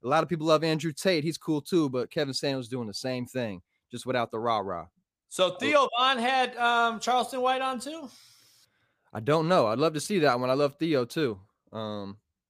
A lot of people love Andrew Tate. He's cool too, but Kevin Samuels doing the same thing, just without the rah rah. So Theo Vaughn had um, Charleston White on too? I don't know. I'd love to see that one. I love Theo too. Um,